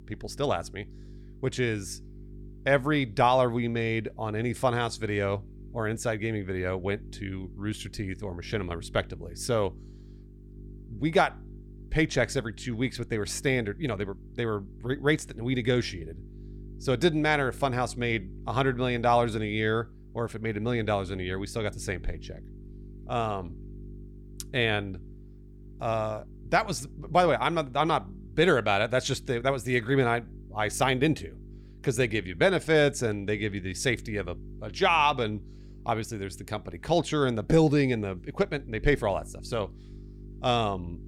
people still ask me, which is every dollar we made on any funhouse video or inside gaming video went to Rooster Teeth or Machinima respectively. So we got paychecks every two weeks but they were standard, you know, they were they were rates that we negotiated. So it didn't matter if Funhouse made 100 million dollars in a year, or if it made a million dollars in a year, we still got the same paycheck. Um, and, uh, that was, by the way, I'm not, I'm not bitter about it. That's just the, that was the agreement I, I signed into because they give you benefits and they give you the safety of a, a job. And obviously there's the company culture and the building and the equipment and they pay for all that stuff. So, um,